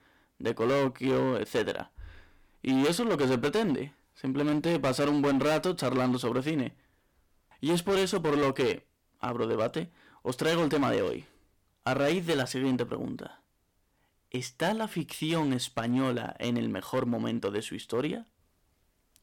de coloquio, etc. Y eso es lo que se pretende. Simplemente pasar un buen rato charlando sobre cine. Y es por eso por lo que, abro debate, os traigo el tema de hoy. A raíz de la siguiente pregunta. ¿Está la ficción española en el mejor momento de su historia?